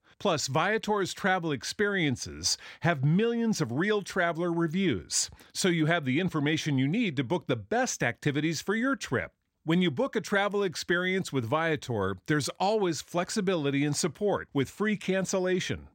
Plus, Viator's travel experiences have millions of real traveler reviews, so you have the information you need to book the best activities for your trip. When you book a travel experience with Viator, there's always flexibility and support with free cancellation,